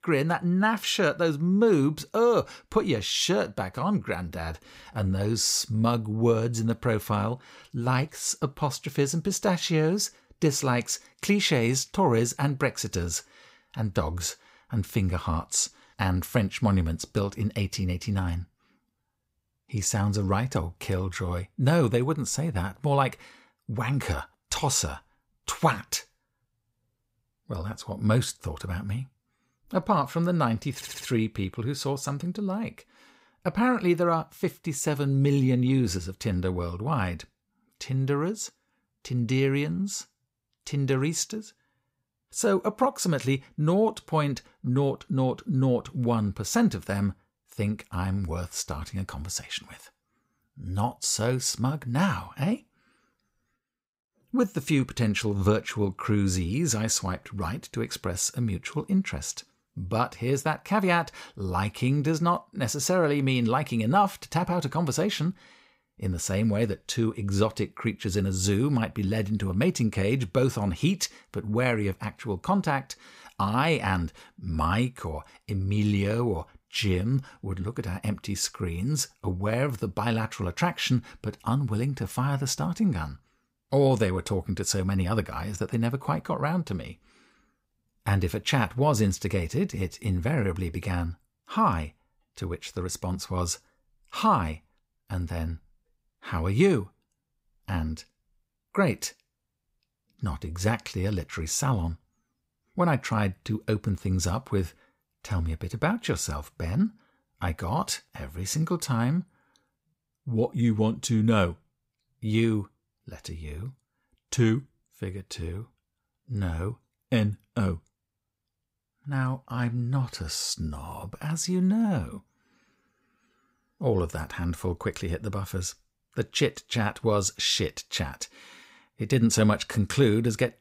grin, that naff shirt, those moobs, oh, put your shirt back on, Grandad, and those smug words in the profile likes, apostrophes, and pistachios, dislikes, cliches, Tories, and Brexiters? and dogs. And finger hearts and French monuments built in 1889. He sounds a right old killjoy. No, they wouldn't say that. More like wanker, tosser, twat. Well, that's what most thought about me. Apart from the 93 people who saw something to like. Apparently, there are 57 million users of Tinder worldwide. Tinderers, Tinderians, Tinderistas. So, approximately 0.0001% of them think I'm worth starting a conversation with. Not so smug now, eh? With the few potential virtual cruisees, I swiped right to express a mutual interest. But here's that caveat liking does not necessarily mean liking enough to tap out a conversation. In the same way that two exotic creatures in a zoo might be led into a mating cage, both on heat but wary of actual contact, I and Mike or Emilio or Jim would look at our empty screens, aware of the bilateral attraction but unwilling to fire the starting gun. Or they were talking to so many other guys that they never quite got round to me. And if a chat was instigated, it invariably began, Hi, to which the response was, Hi, and then, how are you? And great not exactly a literary salon. When I tried to open things up with tell me a bit about yourself, Ben, I got every single time What you want to know? You letter U two figure two No NO Now I'm not a snob as you know All of that handful quickly hit the buffers. The chit chat was shit chat. It didn't so much conclude as get